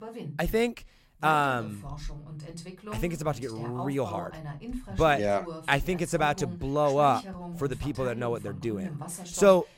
I think, Um I think it's about to get real hard. But yeah. I think it's about to blow up for the people that know what they're doing. So,